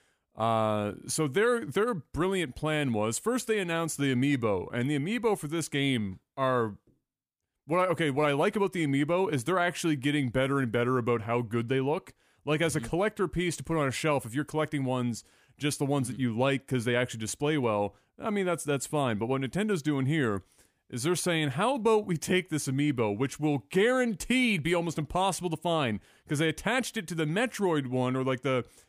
so their their brilliant plan was: first, they announced the amiibo, and the amiibo for this game are. What I, okay, what I like about the amiibo is they're actually getting better and better about how good they look. Like, as a collector piece to put on a shelf, if you're collecting ones, just the ones that you like because they actually display well, I mean, that's that's fine. But what Nintendo's doing here is they're saying, how about we take this amiibo, which will guaranteed be almost impossible to find because they attached it to the Metroid one or like the,